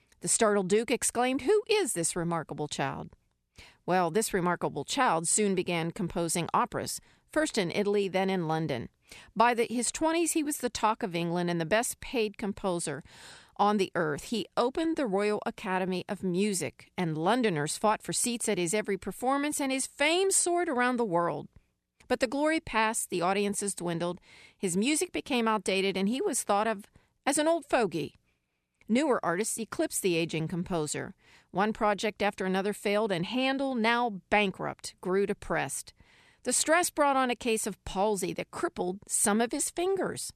The startled duke exclaimed, "Who is this remarkable child?" Well, this remarkable child soon began composing operas, first in Italy then in London. By the, his twenties, he was the talk of England and the best paid composer on the earth. He opened the Royal Academy of Music, and Londoners fought for seats at his every performance and His fame soared around the world. But the glory passed, the audiences dwindled, his music became outdated, and he was thought of as an old fogey. Newer artists eclipsed the aging composer, one project after another failed, and Handel, now bankrupt, grew depressed. The stress brought on a case of palsy that crippled some of his fingers.